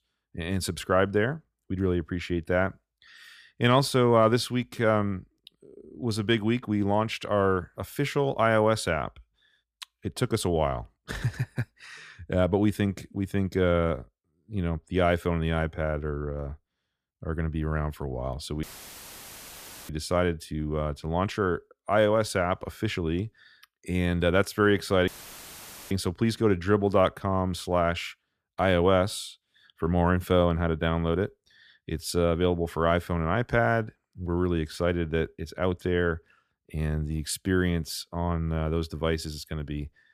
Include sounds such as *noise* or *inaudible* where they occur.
and subscribe there we'd really appreciate that and also uh, this week um, was a big week we launched our official ios app it took us a while *laughs* uh, but we think we think uh, you know the iphone and the ipad are uh, are going to be around for a while so we decided to, uh, to launch our ios app officially and uh, that's very exciting so please go to dribble.com slash ios for more info on how to download it it's uh, available for iphone and ipad we're really excited that it's out there and the experience on uh, those devices is going to be